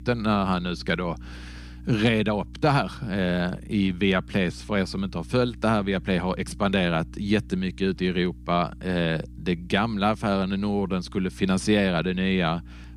när han nu ska då reda upp det här eh, i Viaplay, För er som inte har följt det här, Viaplay har expanderat jättemycket ut i Europa. Eh, det gamla affären i Norden skulle finansiera det nya,